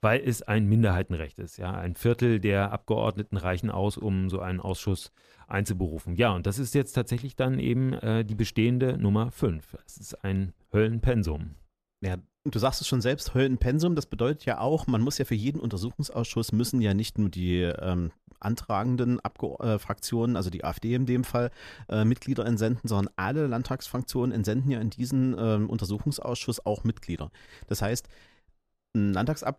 weil es ein Minderheitenrecht ist. Ja, ein Viertel der Abgeordneten reichen aus, um so einen Ausschuss einzuberufen. Ja, und das ist jetzt tatsächlich dann eben äh, die bestehende Nummer 5. Es ist ein Höllenpensum. Ja. Du sagst es schon selbst, Höllenpensum, das bedeutet ja auch, man muss ja für jeden Untersuchungsausschuss müssen ja nicht nur die ähm, antragenden Abgeord- äh, Fraktionen, also die AfD in dem Fall, äh, Mitglieder entsenden, sondern alle Landtagsfraktionen entsenden ja in diesen äh, Untersuchungsausschuss auch Mitglieder. Das heißt, ein